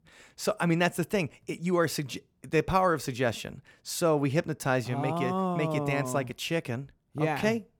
so i mean that's the thing it, you are suge- the power of suggestion so we hypnotize you and make, oh. you, make, you, make you dance like a chicken yeah. okay